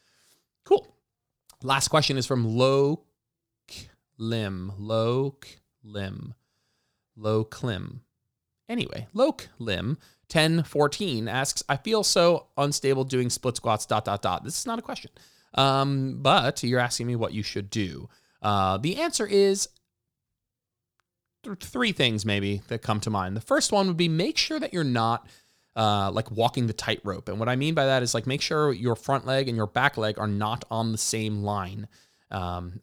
Cool. Last question is from Loklim. Loklim. Loklim. Anyway, Loklim 1014 asks, I feel so unstable doing split squats. Dot dot dot. This is not a question. Um, but you're asking me what you should do. Uh the answer is. Three things maybe that come to mind. The first one would be make sure that you're not uh, like walking the tightrope. And what I mean by that is like make sure your front leg and your back leg are not on the same line. Um,